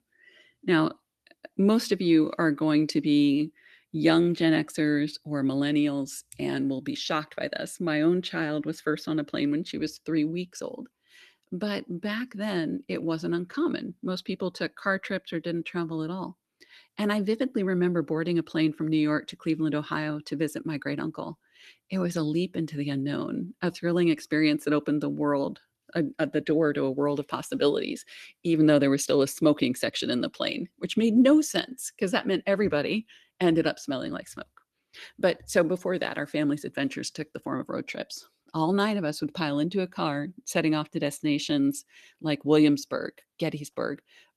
Now, most of you are going to be young Gen Xers or millennials and will be shocked by this. My own child was first on a plane when she was three weeks old. But back then, it wasn't uncommon. Most people took car trips or didn't travel at all. And I vividly remember boarding a plane from New York to Cleveland, Ohio to visit my great uncle. It was a leap into the unknown, a thrilling experience that opened the world. At the door to a world of possibilities, even though there was still a smoking section in the plane, which made no sense because that meant everybody ended up smelling like smoke. But so before that, our family's adventures took the form of road trips. All nine of us would pile into a car, setting off to destinations like Williamsburg, Gettysburg,